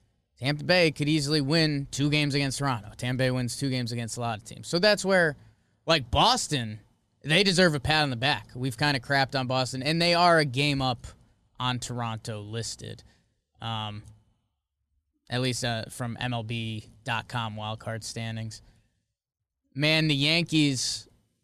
Tampa Bay could easily win two games against Toronto. Tampa Bay wins two games against a lot of teams. So, that's where, like, Boston, they deserve a pat on the back. We've kind of crapped on Boston, and they are a game up on Toronto listed, um, at least uh, from MLB.com wildcard standings. Man, the Yankees